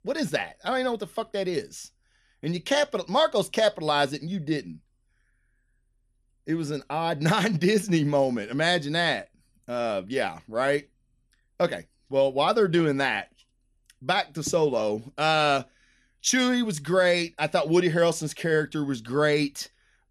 is that? I don't even know what the fuck that is. And you capital Marco's capitalized it, and you didn't. It was an odd non-Disney moment. Imagine that. Uh, yeah, right. Okay. Well, while they're doing that back to solo uh, chewy was great i thought woody harrelson's character was great